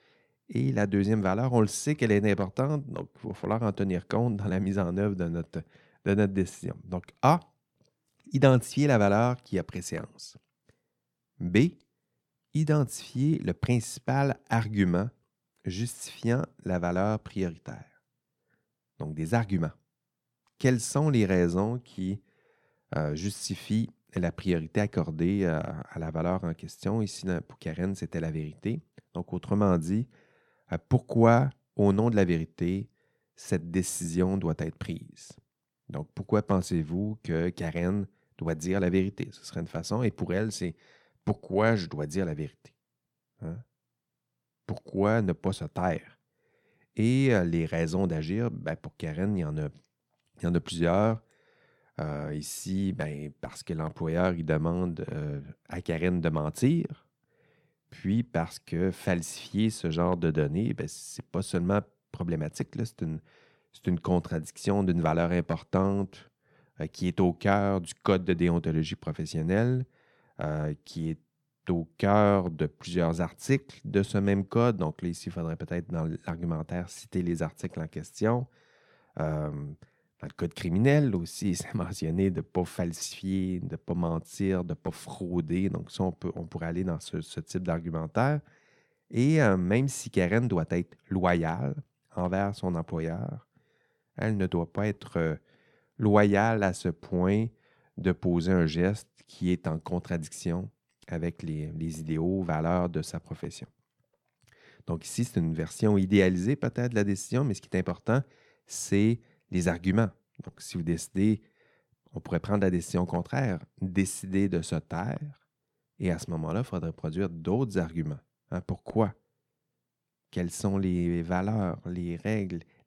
et la deuxième valeur, on le sait qu'elle est importante, donc il va falloir en tenir compte dans la mise en œuvre de notre, de notre décision. Donc, A, identifier la valeur qui a préséance. B, Identifier le principal argument justifiant la valeur prioritaire. Donc, des arguments. Quelles sont les raisons qui euh, justifient la priorité accordée euh, à la valeur en question? Ici, là, pour Karen, c'était la vérité. Donc, autrement dit, euh, pourquoi, au nom de la vérité, cette décision doit être prise? Donc, pourquoi pensez-vous que Karen doit dire la vérité? Ce serait une façon, et pour elle, c'est. Pourquoi je dois dire la vérité hein? Pourquoi ne pas se taire Et les raisons d'agir, ben pour Karen, il y en a, y en a plusieurs. Euh, ici, ben parce que l'employeur il demande euh, à Karen de mentir, puis parce que falsifier ce genre de données, ben ce n'est pas seulement problématique, là. C'est, une, c'est une contradiction d'une valeur importante euh, qui est au cœur du code de déontologie professionnelle. Euh, qui est au cœur de plusieurs articles de ce même code. Donc là ici, il faudrait peut-être dans l'argumentaire citer les articles en question. Euh, dans le code criminel là, aussi, il s'est mentionné de ne pas falsifier, de ne pas mentir, de ne pas frauder. Donc, ça, on, peut, on pourrait aller dans ce, ce type d'argumentaire. Et euh, même si Karen doit être loyale envers son employeur, elle ne doit pas être loyale à ce point. De poser un geste qui est en contradiction avec les, les idéaux, valeurs de sa profession. Donc, ici, c'est une version idéalisée peut-être de la décision, mais ce qui est important, c'est les arguments. Donc, si vous décidez, on pourrait prendre la décision contraire, décider de se taire, et à ce moment-là, il faudrait produire d'autres arguments. Hein, pourquoi Quelles sont les valeurs, les règles,